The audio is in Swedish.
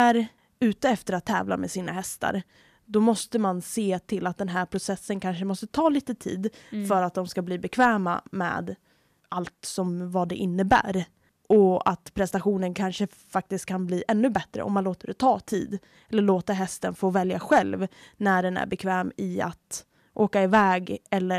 ute efter att tävla med sina hästar då måste man se till att den här processen kanske måste ta lite tid mm. för att de ska bli bekväma med allt som vad det innebär. Och att prestationen kanske faktiskt kan bli ännu bättre om man låter det ta tid. Eller låter hästen få välja själv när den är bekväm i att åka iväg